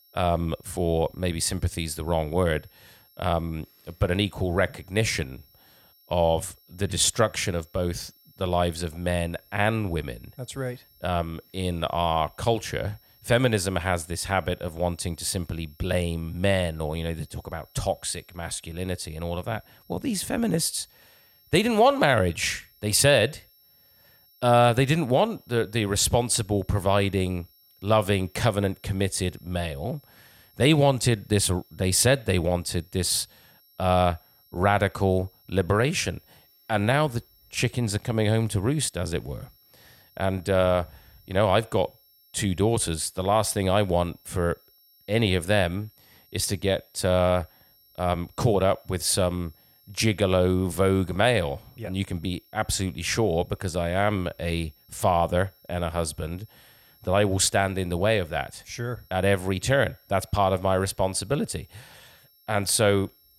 um, for maybe sympathy is the wrong word, um, but an equal recognition. Of the destruction of both the lives of men and women. That's right. Um, in our culture, feminism has this habit of wanting to simply blame men, or, you know, they talk about toxic masculinity and all of that. Well, these feminists, they didn't want marriage, they said. Uh, they didn't want the, the responsible, providing, loving, covenant committed male. They wanted this, they said they wanted this uh, radical, Liberation. And now the chickens are coming home to roost, as it were. And, uh, you know, I've got two daughters. The last thing I want for any of them is to get uh, um, caught up with some gigolo vogue male. Yeah. And you can be absolutely sure, because I am a father and a husband, that I will stand in the way of that. Sure. At every turn. That's part of my responsibility. And so.